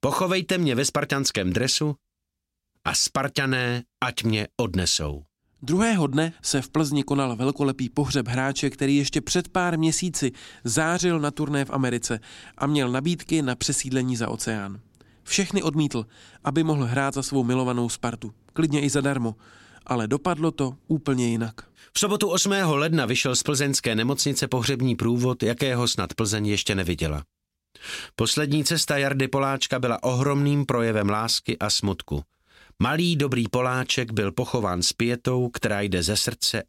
pochovejte mě ve spartanském dresu a spartané ať mě odnesou. Druhého dne se v Plzni konal velkolepý pohřeb hráče, který ještě před pár měsíci zářil na turné v Americe a měl nabídky na přesídlení za oceán. Všechny odmítl, aby mohl hrát za svou milovanou Spartu. Klidně i zadarmo. Ale dopadlo to úplně jinak. V sobotu 8. ledna vyšel z plzeňské nemocnice pohřební průvod, jakého snad Plzeň ještě neviděla. Poslední cesta Jardy Poláčka byla ohromným projevem lásky a smutku. Malý dobrý Poláček byl pochován s pětou, která jde ze srdce